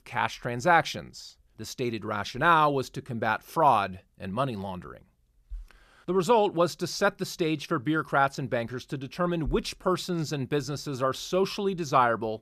cash transactions. The stated rationale was to combat fraud and money laundering. The result was to set the stage for bureaucrats and bankers to determine which persons and businesses are socially desirable